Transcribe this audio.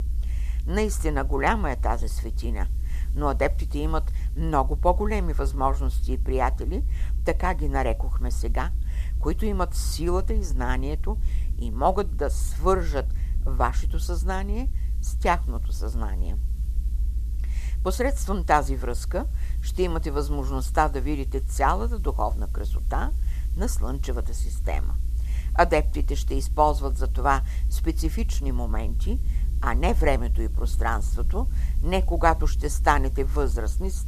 Наистина голяма е тази светина, но адептите имат много по-големи възможности и приятели, така ги нарекохме сега, които имат силата и знанието и могат да свържат вашето съзнание с тяхното съзнание. Посредством тази връзка ще имате възможността да видите цялата духовна красота на Слънчевата система. Адептите ще използват за това специфични моменти, а не времето и пространството, не когато ще станете възрастни,